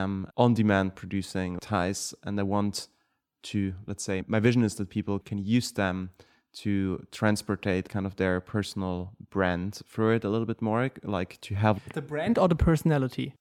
on demand producing ties, and I want to, let's say, my vision is that people can use them to transportate kind of their personal brand through it a little bit more, like to have the brand or the personality?